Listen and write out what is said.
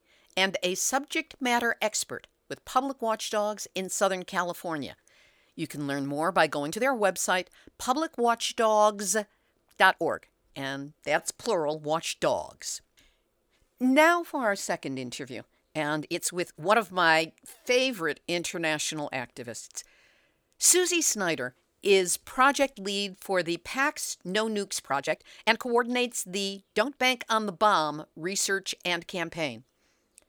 and a subject matter expert with Public Watchdogs in Southern California. You can learn more by going to their website, publicwatchdogs.org. And that's plural, watchdogs. Now for our second interview, and it's with one of my favorite international activists, Susie Snyder is project lead for the Pax No Nukes project and coordinates the Don't Bank on the Bomb research and campaign.